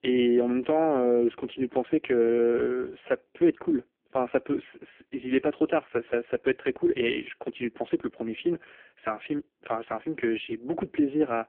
Et en même temps, euh, je continue de penser que ça peut être cool. Enfin, ça peut, il n'est pas trop tard, ça, ça, ça peut être très cool. Et je continue de penser que le premier film, c'est un film, enfin, c'est un film que j'ai beaucoup de plaisir à,